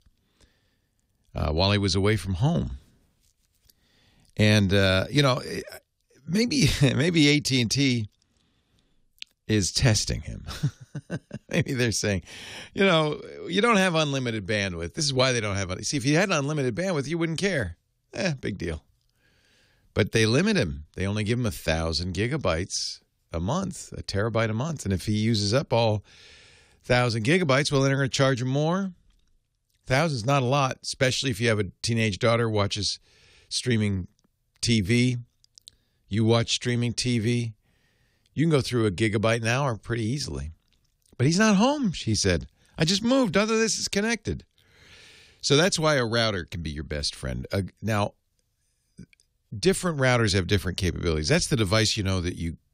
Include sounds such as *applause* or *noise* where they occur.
Uh, while he was away from home, and uh, you know, maybe maybe AT and T is testing him. *laughs* maybe they're saying, you know, you don't have unlimited bandwidth. This is why they don't have. See, if he had an unlimited bandwidth, you wouldn't care. Eh, big deal. But they limit him. They only give him a thousand gigabytes a month, a terabyte a month. And if he uses up all thousand gigabytes, well, then they're going to charge him more. Thousands not a lot, especially if you have a teenage daughter who watches streaming TV. You watch streaming TV. You can go through a gigabyte an hour pretty easily. But he's not home. She said, "I just moved. Other of this is connected, so that's why a router can be your best friend." Uh, now, different routers have different capabilities. That's the device you know that you